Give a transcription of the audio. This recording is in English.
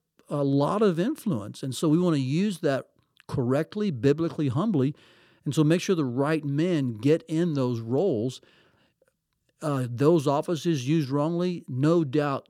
a lot of influence, and so we want to use that correctly, biblically, humbly. And so, make sure the right men get in those roles. Uh, those offices used wrongly, no doubt,